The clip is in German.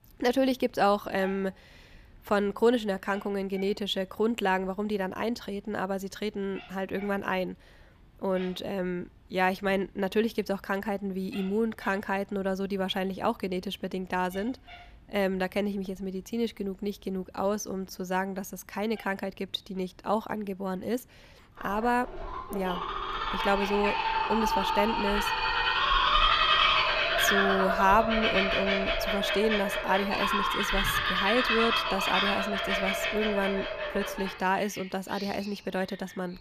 Natürlich gibt es auch ähm, von chronischen Erkrankungen genetische Grundlagen, warum die dann eintreten, aber sie treten halt irgendwann ein. Und ähm, ja, ich meine, natürlich gibt es auch Krankheiten wie Immunkrankheiten oder so, die wahrscheinlich auch genetisch bedingt da sind. Ähm, da kenne ich mich jetzt medizinisch genug, nicht genug aus, um zu sagen, dass es keine Krankheit gibt, die nicht auch angeboren ist. Aber ja, ich glaube so, um das Verständnis zu haben und um zu verstehen, dass ADHS nichts ist, was geheilt wird, dass ADHS nichts ist, was irgendwann plötzlich da ist und dass ADHS nicht bedeutet, dass man